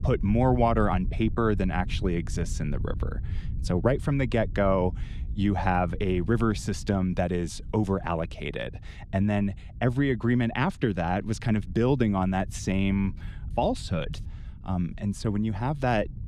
put more water on paper than actually exists in the river so right from the get-go you have a river system that is over-allocated and then every agreement after that was kind of building on that same falsehood um, and so when you have that